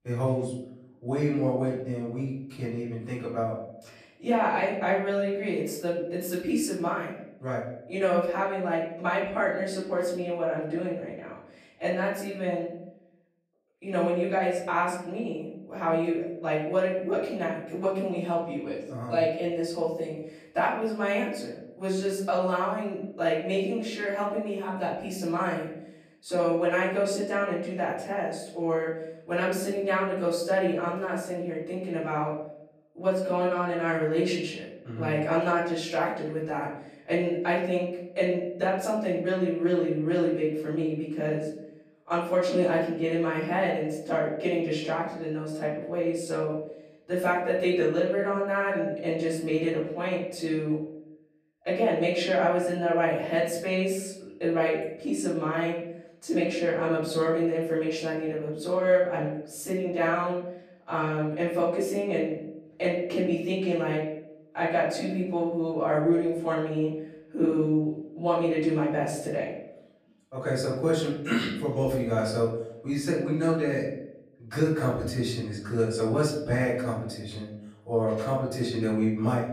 it holds way more weight than we can even think about yeah I, I really agree it's the it's the peace of mind right you know of having like my partner supports me in what I'm doing right now and that's even. You know, when you guys asked me how you like what, what can I, what can we help you with? Uh-huh. Like in this whole thing, that was my answer: was just allowing, like making sure, helping me have that peace of mind. So when I go sit down and do that test, or when I'm sitting down to go study, I'm not sitting here thinking about what's going on in our relationship. Mm-hmm. Like I'm not distracted with that, and I think, and that's something really, really, really big for me because unfortunately i can get in my head and start getting distracted in those type of ways so the fact that they delivered on that and, and just made it a point to again make sure i was in the right headspace the right peace of mind to make sure i'm absorbing the information i need to absorb i'm sitting down um, and focusing and and can be thinking like i got two people who are rooting for me who want me to do my best today Okay, so question for both of you guys. So we said we know that good competition is good. So what's bad competition or competition that we might